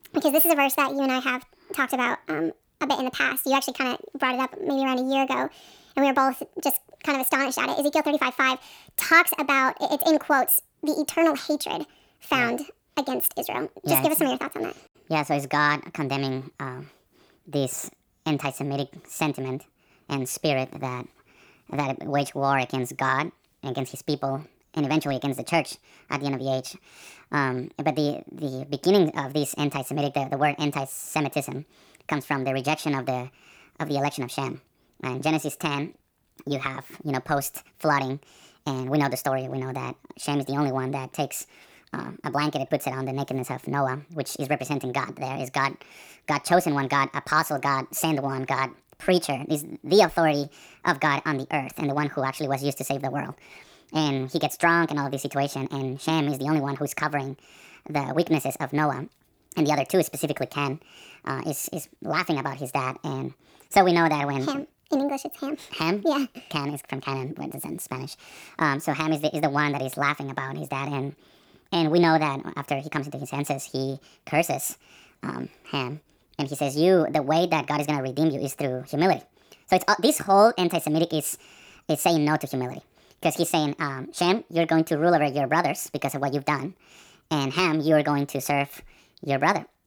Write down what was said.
because this is a verse that you and I have talked about um, a bit in the past. You actually kind of brought it up maybe around a year ago. And we were both just kind of astonished at it. Ezekiel 355 talks about it's in quotes, the eternal hatred found yeah. against Israel. Just yeah, give us some of your thoughts on that. Yeah, so is God condemning um, this anti-Semitic sentiment and spirit that that wage war against God and against his people? And eventually, against the church, at the end of the age. Um, but the the beginning of this anti-Semitic the, the word anti-Semitism comes from the rejection of the of the election of Shem. And Genesis ten, you have you know post flooding, and we know the story. We know that Shem is the only one that takes. Uh, a blanket, it puts it on the nakedness of Noah, which is representing God. There is God, God, chosen one, God, apostle, God, send one, God, preacher. Is the authority of God on the earth and the one who actually was used to save the world. And he gets drunk and all of this situation. And Shem is the only one who's covering the weaknesses of Noah. And the other two, specifically, can. Uh, is is laughing about his dad. And so we know that when. Ham. In English, it's Ham. Ham? Yeah. Can is from canon, where it's in Spanish. Um, so Ham is the, is the one that is laughing about his dad. And, and we know that after he comes into his senses, he curses um, Ham. And he says, You, the way that God is going to redeem you is through humility so it's this whole anti-semitic is, is saying no to humility because he's saying um, shem you're going to rule over your brothers because of what you've done and ham you're going to serve your brother